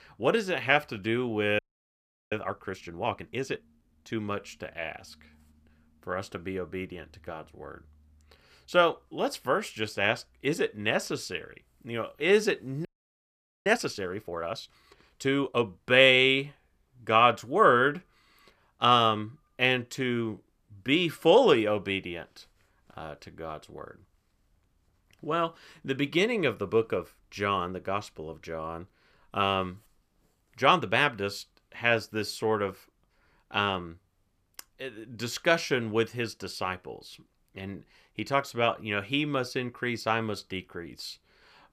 what does it have to do with our Christian walk? And is it too much to ask for us to be obedient to God's word? So let's first just ask is it necessary? You know, is it necessary for us to obey God's word um, and to be fully obedient uh, to God's word? Well, the beginning of the book of John, the Gospel of John, um, John the Baptist has this sort of um, discussion with his disciples. And he talks about, you know, he must increase, I must decrease.